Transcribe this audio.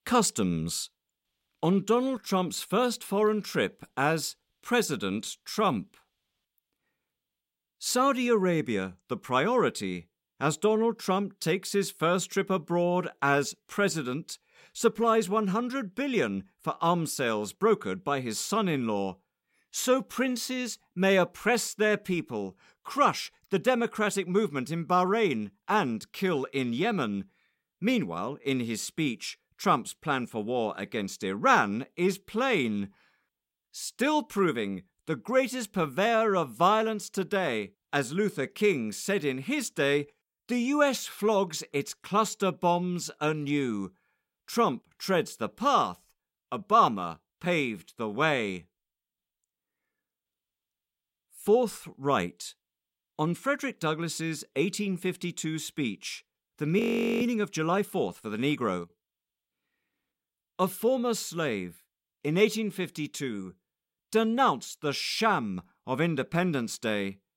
Customs. On Donald Trump's first foreign trip as President Trump. Saudi Arabia, the priority as donald trump takes his first trip abroad as president supplies 100 billion for arms sales brokered by his son-in-law so princes may oppress their people crush the democratic movement in bahrain and kill in yemen meanwhile in his speech trump's plan for war against iran is plain still proving the greatest purveyor of violence today as luther king said in his day the u.s flogs its cluster bombs anew trump treads the path obama paved the way fourth right on frederick douglass's 1852 speech the meaning of july fourth for the negro a former slave in 1852 denounced the sham of independence day